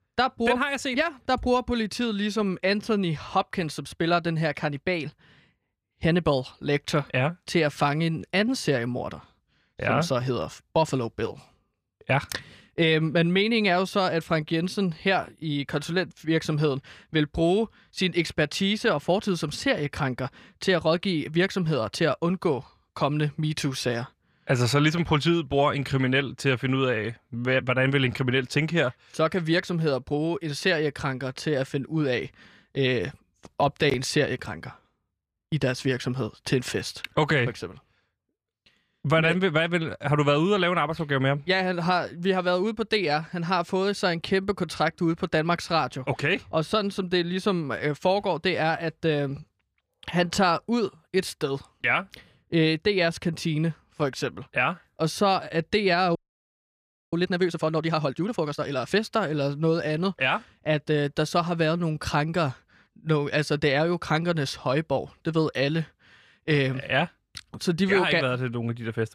Der bruger, den har jeg set. Ja, der bruger politiet, ligesom Anthony Hopkins, som spiller den her kanibal Hannibal Lecter, ja. til at fange en anden seriemorder, ja. som så hedder Buffalo Bill. Ja. Øh, men meningen er jo så, at Frank Jensen her i konsulentvirksomheden vil bruge sin ekspertise og fortid som seriekrænker til at rådgive virksomheder til at undgå kommende MeToo-sager. Altså, så ligesom politiet bruger en kriminel til at finde ud af, hvad, hvordan vil en kriminel tænke her? Så kan virksomheder bruge en seriekranker til at finde ud af, øh, opdage en seriekranker i deres virksomhed til en fest, okay. Fx. Hvordan vil, hvad vil, har du været ude og lave en arbejdsopgave med ham? Ja, han har, vi har været ude på DR. Han har fået sig en kæmpe kontrakt ude på Danmarks Radio. Okay. Og sådan som det ligesom øh, foregår, det er, at øh, han tager ud et sted. Ja. er øh, DR's kantine for eksempel. Ja. Og så at det er jo lidt nervøse for, når de har holdt julefrokoster, eller fester, eller noget andet, ja. at øh, der så har været nogle krænker. altså, det er jo krænkernes højborg. Det ved alle. ja. ja. Så de Jeg vil jo har gen- ikke været til nogle af de der